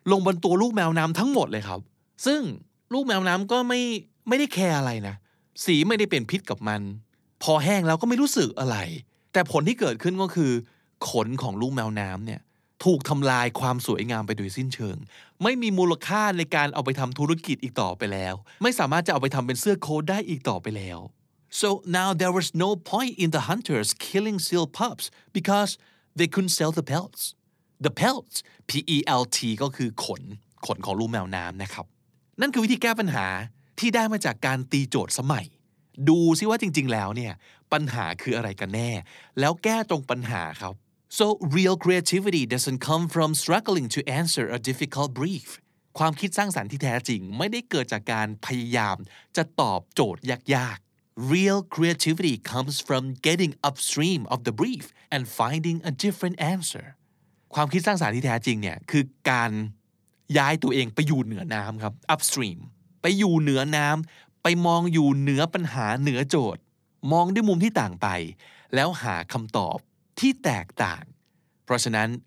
ลงบนตัวลูกแมวน้ำทั้งหมดเลยครับซึ่งลูกแมวน้ำก็ไม่ไม่ได้แคร์อะไรนะสีไม่ได้เป็นพิษกับมันพอแห้งแล้วก็ไม่รู้สึกอะไรแต่ผลที่เกิดขึ้นก็คือขนของลูกแมวน้ำเนี่ยถูกทําลายความสวยงามไปโดยสิ้นเชิงไม่มีมูลค่าในการเอาไปทําธุรกิจอีกต่อไปแล้วไม่สามารถจะเอาไปทําเป็นเสื้อโค้ทได้อีกต่อไปแล้ว so now there was no point in the hunters killing seal pups because they couldn't sell the pelts The, peint, P-E-L-T, the pelts P-E-L-T ก็คือขนขนของรูแมวน้ำนะครับนั่นคือวิธีแก้ปัญหาที่ได้มาจากการตีโจทย์สมัยดูซิว่าจริงๆแล้วเนี่ยปัญหาคืออะไรกันแน่แล้วแก้ตรงปัญหาครับ So real creativity doesn't come from struggling to answer a difficult brief ความคิดสร้างสรรค์ที่แท้จริงไม่ได้เกิดจากการพยายามจะตอบโจทย์ยากๆ real creativity comes from getting upstream of the brief and finding a different answer ความคิดสร้างสรรค์ที่แท้จริงเนี่ยคือการย้ายตัวเองไปอยู่เหนือน้ําครับ upstream ไปอยู่เหนือน้ําไปมองอยู่เหนือปัญหาเหนือโจทย์มองด้วยมุมที่ต่างไปแล้วหาคําตอบที่แตกต่างเพราะฉะนั้น